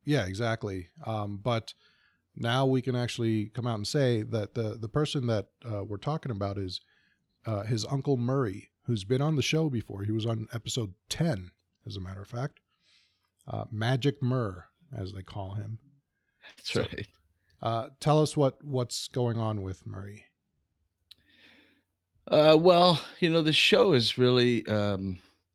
Yeah. Exactly. Um, but. Now we can actually come out and say that the, the person that uh, we're talking about is uh, his uncle Murray, who's been on the show before. He was on episode ten, as a matter of fact. Uh, Magic Murr, as they call him. That's so, right. Uh, tell us what, what's going on with Murray. Uh, well, you know, the show is really um,